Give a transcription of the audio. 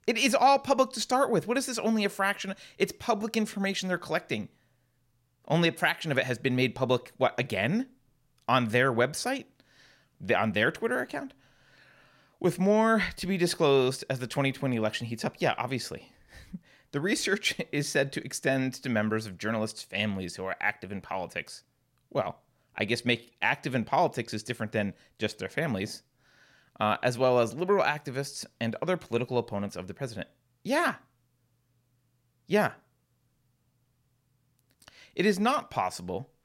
It is all public to start with. What is this? Only a fraction? It's public information they're collecting. Only a fraction of it has been made public, what, again? on their website on their twitter account with more to be disclosed as the 2020 election heats up yeah obviously the research is said to extend to members of journalists' families who are active in politics well i guess make active in politics is different than just their families uh, as well as liberal activists and other political opponents of the president yeah yeah it is not possible